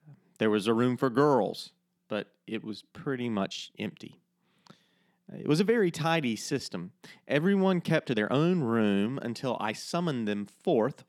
There was a room for girls, but it was pretty much empty. It was a very tidy system. Everyone kept to their own room until I summoned them forth,